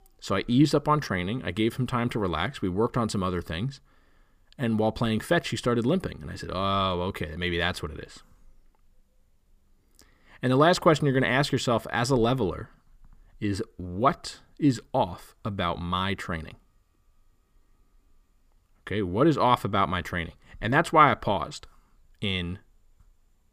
So I eased up on training. I gave him time to relax. We worked on some other things. And while playing fetch, he started limping. And I said, oh, okay, maybe that's what it is. And the last question you're going to ask yourself as a leveler is what is off about my training? Okay, what is off about my training? And that's why I paused in